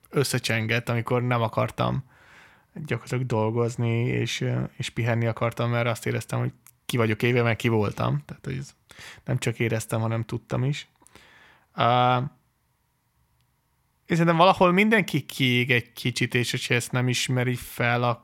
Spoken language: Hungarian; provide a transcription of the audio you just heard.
összecsenget, amikor nem akartam gyakorlatilag dolgozni, és, és pihenni akartam, mert azt éreztem, hogy ki vagyok éve, mert ki voltam. Tehát hogy ez nem csak éreztem, hanem tudtam is. Uh, én szerintem valahol mindenki kiég egy kicsit, és ha ezt nem ismeri fel,